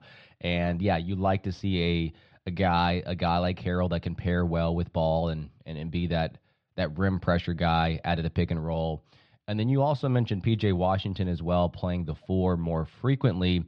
and yeah you like to see a a guy a guy like harrell that can pair well with ball and, and and be that that rim pressure guy out of the pick and roll and then you also mentioned pj washington as well playing the four more frequently